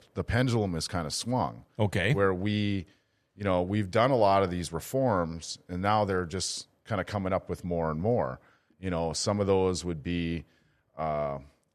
the pendulum is kind of swung Okay, where we you know we've done a lot of these reforms and now they're just kind of coming up with more and more you know some of those would be